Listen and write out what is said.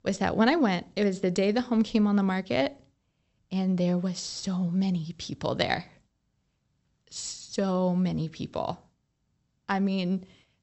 was that when I went, it was the day the home came on the market and there was so many people there so many people. I mean,